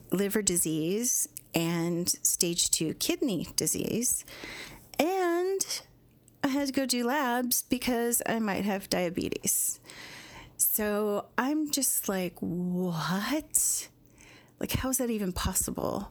liver disease and stage two kidney disease. And I had to go do labs because I might have diabetes. So I'm just like, what? Like, how is that even possible?